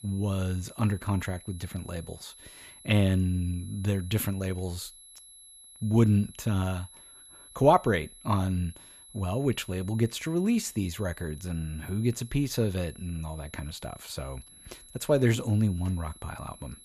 was under contract with different labels, and their different labels wouldn't uh, cooperate on. Well, which label gets to release these records and who gets a piece of it and all that kind of stuff. So that's why there's only one Rock Pile album.